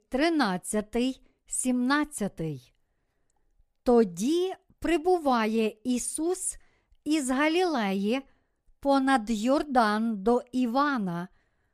13, 17. Тоді прибуває Ісус із Галілеї понад Йордан до Івана,